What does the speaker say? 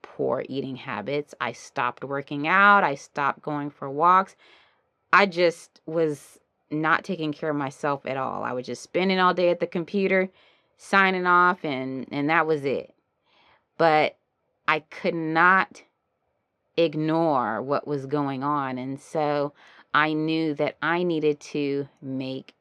poor eating habits, I stopped working out, I stopped going for walks. I just was not taking care of myself at all. I was just spending all day at the computer, signing off and and that was it. But I could not ignore what was going on and so I knew that I needed to make